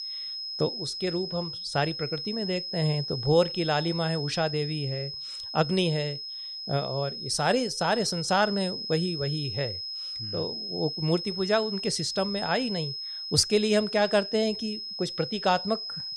तो उसके रूप हम सारी प्रकृति में देखते हैं तो भोर की लालिमा है उषा देवी है अग्नि है और ये सारे सारे संसार में वही वही है तो वो मूर्ति पूजा उनके सिस्टम में आई नहीं उसके लिए हम क्या करते हैं कि कुछ प्रतीकात्मक